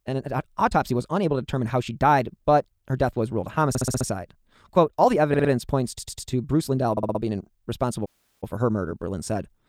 And an autopsy was unable to determine how she died, but her death was ruled a homicide. Quote, All the evidence points to Bruce Lindell being responsible for her murder, Berlin said,